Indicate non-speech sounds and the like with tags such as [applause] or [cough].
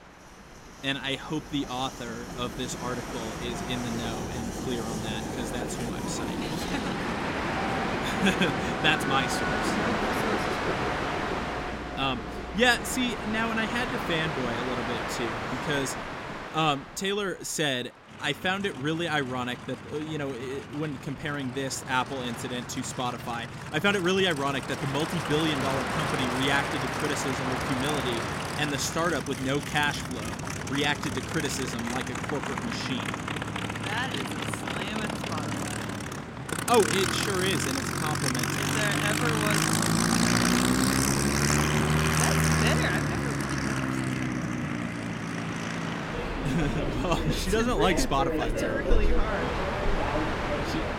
and i hope the author of this article is in the know and clear on that because that's who i'm citing [laughs] yeah [laughs] that's my source i hope the source is credible Um. yeah see now and i had to fanboy a little bit too because um, taylor said I found it really ironic that, you know, it, when comparing this Apple incident to Spotify, I found it really ironic that the multi billion dollar company reacted to criticism with humility and the startup with no cash flow reacted to criticism like a corporate machine. That is a slam at Spotify. Oh, it sure is. And it's a compliment to if Apple. If there ever was one. Oh my gosh. That's bitter. I've never really heard her say anything like that before. [laughs] well she doesn't like spotify [laughs] That's very really much really harsh Whew. she